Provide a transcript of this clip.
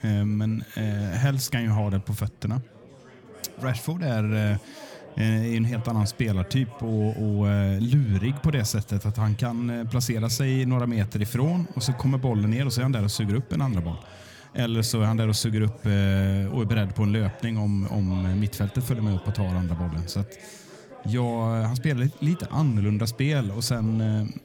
men eh, helst ska ju ha det på fötterna. Rashford är eh, en helt annan spelartyp och, och eh, lurig på det sättet att han kan placera sig några meter ifrån och så kommer bollen ner och så är han där och suger upp en andra boll. Eller så är han där och suger upp eh, och är beredd på en löpning om, om mittfältet följer med upp och tar andra bollen. Så att, ja, han spelar lite annorlunda spel och sen eh,